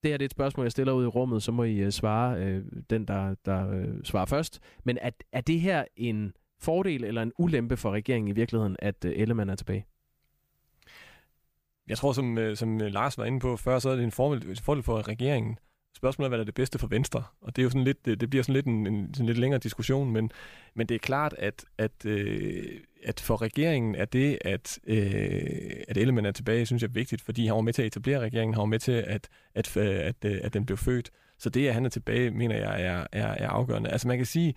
Det her er et spørgsmål, jeg stiller ud i rummet, så må I svare den, der, der svarer først. Men er, er det her en fordel eller en ulempe for regeringen i virkeligheden, at Ellemann er tilbage? Jeg tror, som, som Lars var inde på før, så er det en fordel formel for regeringen. Spørgsmålet er det bedste for venstre, og det er jo sådan lidt, det, det bliver sådan lidt en, en sådan lidt længere diskussion, men, men det er klart at, at, øh, at for regeringen er det at øh, at Ellemann er tilbage. synes jeg er vigtigt, fordi han har med til at etablere regeringen, har med til at, at, at, at, at den blev født. Så det at han er tilbage, mener jeg er er er afgørende. Altså man kan sige,